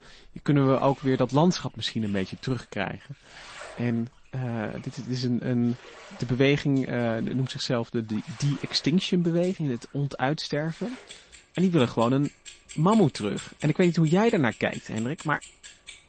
kunnen we ook weer dat landschap misschien een beetje terugkrijgen. En uh, dit is een. een de beweging uh, noemt zichzelf de, de de extinction beweging, het ontuitsterven. En die willen gewoon een mammoet terug. En ik weet niet hoe jij daarnaar kijkt, Hendrik. Maar